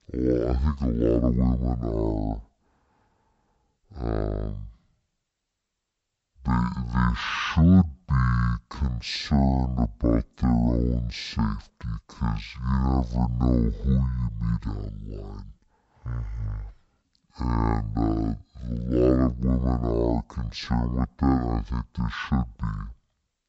I think a lot of women are. Um, they, they should be concerned about their own safety because you never know who you meet online mm-hmm. and uh, a lot of women are concerned with that and i think they should be